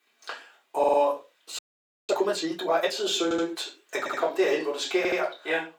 Og så kunne man sige, du har altid søgt at komme derhen, hvor det sker. Yeah.